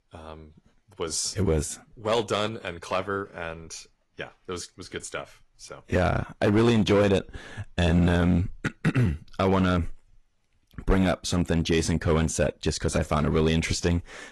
um, was it was well done and clever, and yeah, it was it was good stuff. So yeah, I really enjoyed it, and um, I wanna. Bring up something Jason Cohen said just because I found it really interesting